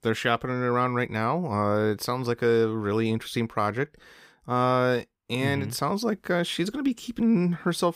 they're shopping it around right now. Uh, it sounds like a really interesting project, uh, and mm-hmm. it sounds like uh, she's going to be keeping herself